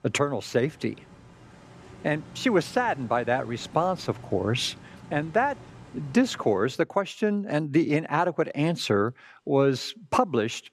eternal safety. And she was saddened by that response, of course. And that discourse, the question and the inadequate answer, was published